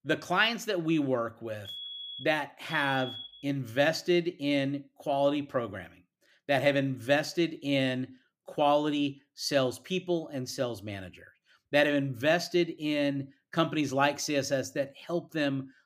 The clients that we work with that have invested in quality programming, that have invested in quality salespeople and sales managers, that have invested in Companies like CSS that help them